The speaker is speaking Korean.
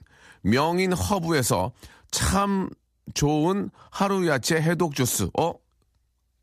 명인 허브에서 참 좋은 하루 야채 해독 주스, 어?